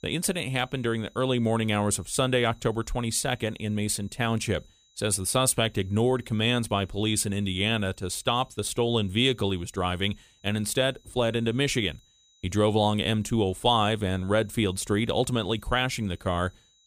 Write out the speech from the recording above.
the incident happened during the early morning hours of Sunday, October 22nd in Mason Township. Says the suspect ignored commands by police in Indiana to stop the stolen vehicle he was driving and instead fled into Michigan. He drove along M205 and Redfield Street, ultimately crashing the car.